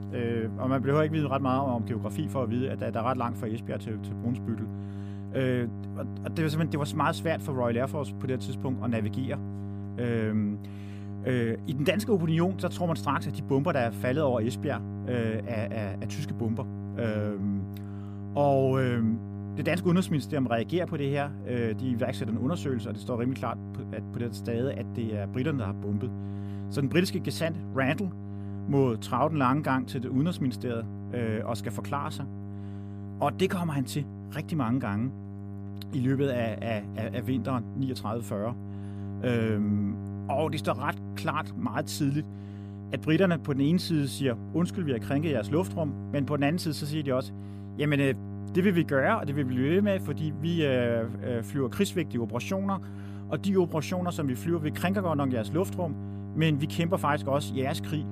Øh, og man behøver ikke vide ret meget om, om geografi for at vide, at der er ret langt fra Esbjerg til, til Øh, Og det var simpelthen det var meget svært for Royal Air Force på det her tidspunkt at navigere. Øh, øh, I den danske opinion så tror man straks, at de bomber, der er faldet over Esbjerg, øh, er, er, er, er tyske bomber. Øh, og øh, det danske om reagerer på det her. Øh, de iværksætter en undersøgelse, og det står rimelig klart på, at på det stade, at det er britterne, der har bombet. Så den britiske gesandt Randall må trage den lange gang til det udenrigsministeriet øh, og skal forklare sig. Og det kommer han til rigtig mange gange i løbet af, af, af vinteren 39-40. Øh, og det står ret klart meget tidligt, at britterne på den ene side siger, undskyld vi har krænket jeres luftrum, men på den anden side så siger de også, jamen øh, det vil vi gøre, og det vil vi løbe med, fordi vi øh, øh, flyver krigsvigtige operationer, og de operationer, som vi flyver, vi krænker godt nok jeres luftrum, men vi kæmper faktisk også i jeres krig,